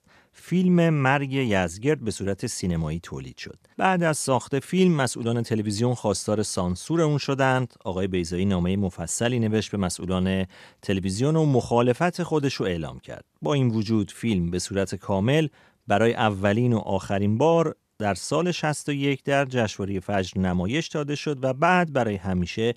فیلم مرگ یزگرد به صورت سینمایی تولید شد بعد از ساخت فیلم مسئولان تلویزیون خواستار سانسور اون شدند آقای بیزایی نامه مفصلی نوشت به مسئولان تلویزیون و مخالفت خودش اعلام کرد با این وجود فیلم به صورت کامل برای اولین و آخرین بار در سال 61 در جشنواره فجر نمایش داده شد و بعد برای همیشه